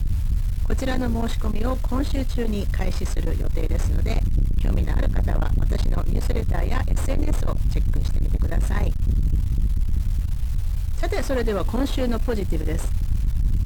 。こちらの申し込みを今週中に開始する予定ですので、興味のある方は私のニュースレターや SNS をチェックしてみてください。さて、それでは今週のポジティブです